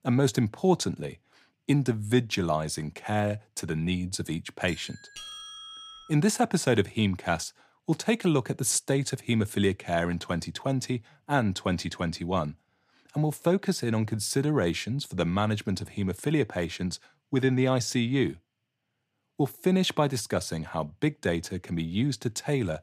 and most importantly, Individualising care to the needs of each patient. In this episode of Hemecast, we'll take a look at the state of haemophilia care in 2020 and 2021, and we'll focus in on considerations for the management of haemophilia patients within the ICU. We'll finish by discussing how big data can be used to tailor